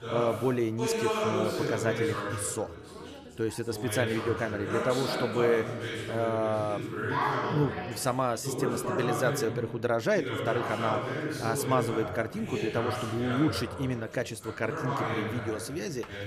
более низких показателях ISO. То есть, это специальные видеокамеры Для того, чтобы. Э, ну, сама система стабилизации, во-первых, удорожает. Во-вторых, она э, смазывает картинку. Для того, чтобы улучшить именно качество картинки при видеосвязи.